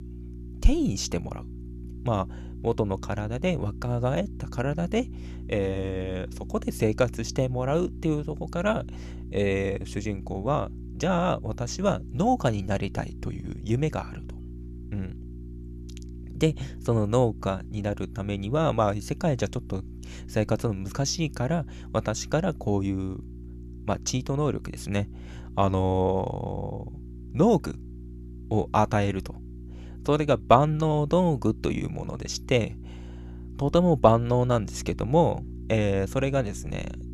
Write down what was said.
、転移してもらう。まあ、あ元の体で、若返った体で、えー、そこで生活してもらうっていうところから、えー、主人公は、じゃあ、私は農家になりたいという夢があると。うん。でその農家になるためにはまあ世界じゃちょっと生活の難しいから私からこういうまあチート能力ですねあの農、ー、具を与えるとそれが万能道具というものでしてとても万能なんですけども、えー、それがですね